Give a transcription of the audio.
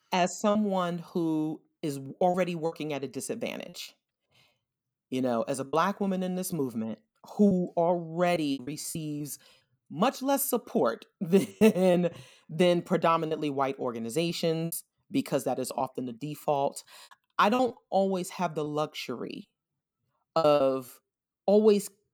As someone who is already working at a disadvantage, you know, as a black woman in this movement who already receives, much less support than than predominantly white organizations because that is often the default i don't always have the luxury of always